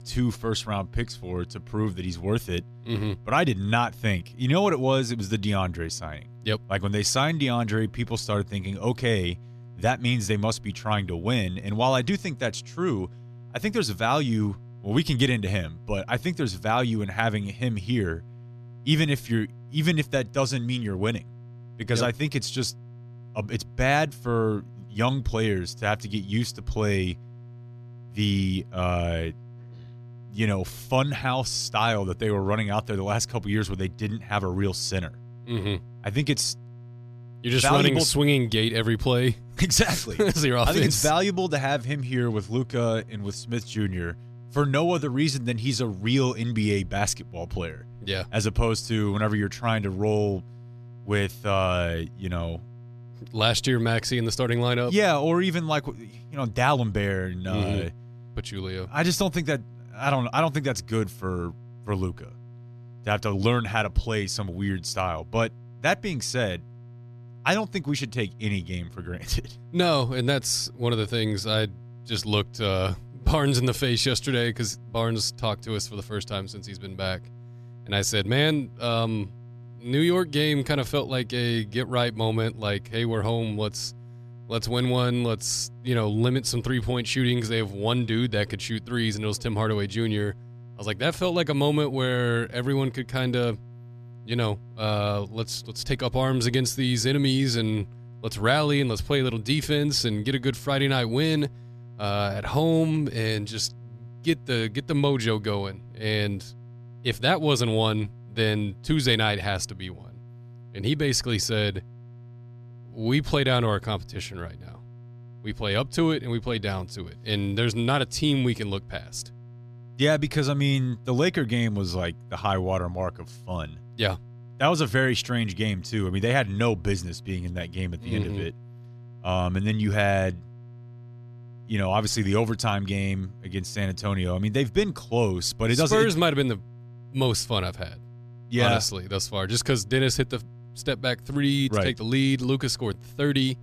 two first round picks for to prove that he's worth it. Mm-hmm. But I did not think. You know what it was? It was the DeAndre signing. Yep. Like when they signed DeAndre, people started thinking, okay, that means they must be trying to win. And while I do think that's true, I think there's value. Well, we can get into him, but I think there's value in having him here, even if you're even if that doesn't mean you're winning, because yep. I think it's just it's bad for young players to have to get used to play the, uh, You know, fun house style that they were running out there the last couple years where they didn't have a real center. Mm-hmm. I think it's. You're just running to- swinging gate every play. Exactly. I offense. think it's valuable to have him here with Luca and with Smith Jr. for no other reason than he's a real NBA basketball player. Yeah. As opposed to whenever you're trying to roll with, uh, you know. Last year, Maxi in the starting lineup. Yeah. Or even like, you know, Dalembert and. Mm-hmm. Uh, patchouli i just don't think that i don't i don't think that's good for for luca to have to learn how to play some weird style but that being said i don't think we should take any game for granted no and that's one of the things i just looked uh barnes in the face yesterday because barnes talked to us for the first time since he's been back and i said man um new york game kind of felt like a get right moment like hey we're home what's Let's win one. Let's you know limit some three point shootings. They have one dude that could shoot threes, and it was Tim Hardaway Jr. I was like, that felt like a moment where everyone could kind of, you know, uh, let's let's take up arms against these enemies and let's rally and let's play a little defense and get a good Friday night win uh, at home and just get the get the mojo going. And if that wasn't one, then Tuesday night has to be one. And he basically said. We play down to our competition right now. We play up to it, and we play down to it. And there's not a team we can look past. Yeah, because I mean, the Laker game was like the high water mark of fun. Yeah, that was a very strange game too. I mean, they had no business being in that game at the mm-hmm. end of it. Um, and then you had, you know, obviously the overtime game against San Antonio. I mean, they've been close, but it Spurs doesn't. Spurs might have been the most fun I've had. Yeah, honestly, thus far, just because Dennis hit the step back 3 to right. take the lead. Lucas scored 30.